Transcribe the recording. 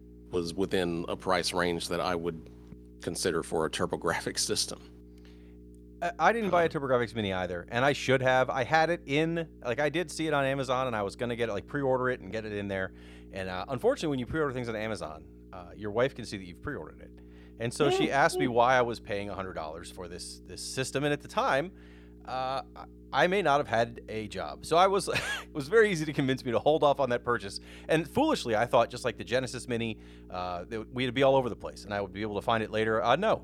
was within a price range that I would consider for a turbo graphics system. I didn't uh, buy a turbo graphics mini either. And I should have. I had it in like I did see it on Amazon and I was gonna get it like pre-order it and get it in there. And uh, unfortunately when you pre-order things on Amazon, uh, your wife can see that you've pre-ordered it. And so she asked me why I was paying hundred dollars for this this system. And at the time, uh, I, I may not have had a job, so I was it was very easy to convince me to hold off on that purchase. And foolishly, I thought just like the Genesis Mini, that uh, we'd be all over the place and I would be able to find it later. Uh, no,